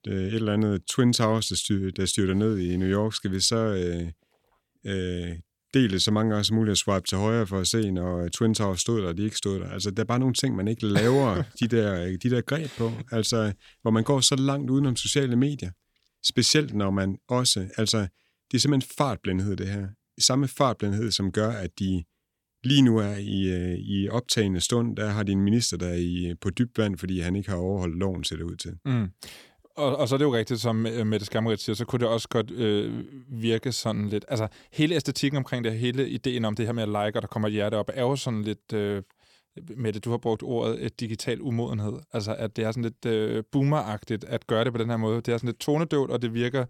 et eller andet Twin Towers, der styrter styr ned i New York, skal vi så øh, øh, dele så mange gange som muligt og swipe til højre for at se, når Twin Towers stod der, og de ikke stod der. Altså, der er bare nogle ting, man ikke laver de, der, de der greb på. Altså, hvor man går så langt udenom sociale medier. Specielt, når man også... Altså... Det er simpelthen fartblindhed, det her. Samme fartblindhed, som gør, at de lige nu er i, i optagende stund, der har din de minister, der er i, på dybt vand, fordi han ikke har overholdt loven til det ud til. Mm. Og, og så er det jo rigtigt, som med, med Skammeridt siger, så kunne det også godt øh, virke sådan lidt. Altså hele æstetikken omkring det, hele ideen om det her med at like, og der kommer hjerte op, er jo sådan lidt... Øh med det, du har brugt ordet et digital umodenhed. Altså, at det er sådan lidt øh, boomeragtigt at gøre det på den her måde. Det er sådan lidt tonedøvt, og det virker